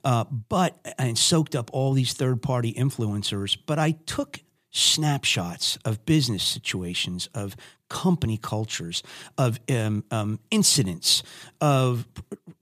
uh, but and soaked up all these third-party influencers but i took snapshots of business situations of company cultures of um, um, incidents of